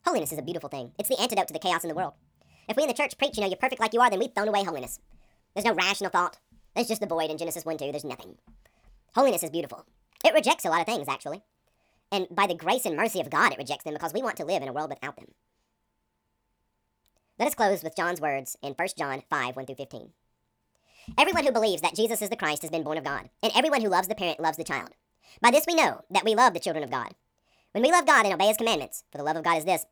Holiness is a beautiful thing. It's the antidote to the chaos in the world. If we in the church preach, you know, you're perfect like you are, then we've thrown away holiness. There's no rational thought. There's just the void in Genesis 1 2. There's nothing. Holiness is beautiful. It rejects a lot of things, actually. And by the grace and mercy of God, it rejects them because we want to live in a world without them. Let us close with John's words in 1 John 5 1 through 15. Everyone who believes that Jesus is the Christ has been born of God, and everyone who loves the parent loves the child. By this we know that we love the children of God. When we love God and obey his commandments, for the love of God is this,